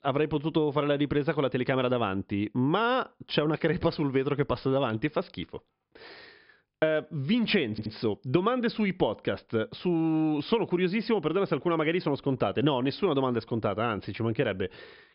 avrei potuto fare la ripresa con la telecamera davanti, ma c'è una crepa sul vetro che passa davanti e fa schifo. Vincenzo, domande sui podcast. Su sono curiosissimo, perdona se alcune magari sono scontate. No, nessuna domanda è scontata, anzi, ci mancherebbe.